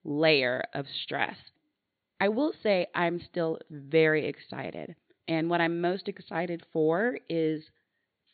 layer of stress I will say I'm still very excited. And what I'm most excited for is